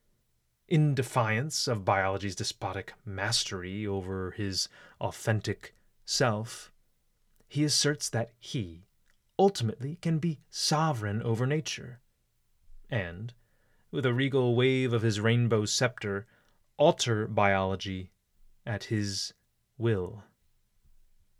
In defiance of biology's despotic mastery over his authentic self, he asserts that he ultimately can be sovereign over nature, and, with a regal wave of his rainbow scepter, alter biology at his will.